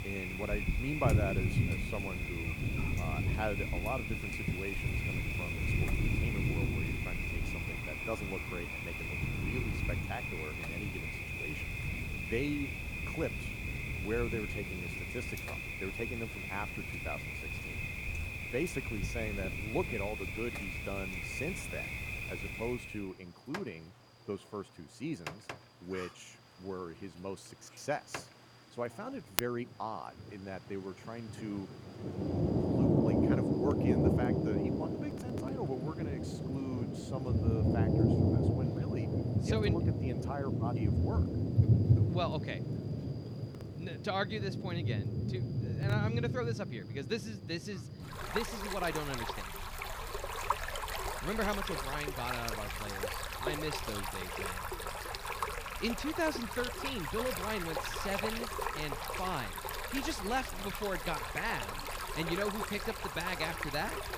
and what i mean by that is as someone who uh, had a lot of different situations coming from the sports entertainment world where you're trying to take something that doesn't look great and make it look really spectacular in any given situation they clipped where they were taking his statistics from they were taking them from after 2016 basically saying that look at all the good he's done since then as opposed to including those first two seasons which were his most success so I found it very odd in that they were trying to loop like kind of work in the fact that he won the big 10 title but we're going to exclude some of the factors from this when really you so have to in, look at the entire body of work. Well, okay. N- to argue this point again, to and I- I'm going to throw this up here because this is this is this is what I don't understand. Remember how much O'Brien got out of our players? I miss those days, man. In 2013, Bill O'Brien went seven and five. He just left before it got bad. And you know who picked up the bag after that?